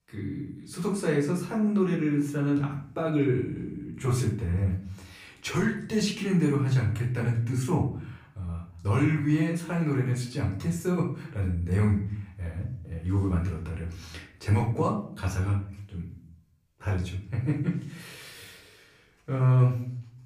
그 소속사에서 사랑노래를 쓰라는 압박을 줬을 때 절대 시키는 대로 하지 않겠다는 뜻으로 어, 널 위해 사랑노래는 쓰지 않겠어라는 내용의 예, 예, 이 곡을 만들었다고 요 제목과 가사가 좀 다르죠 음 어,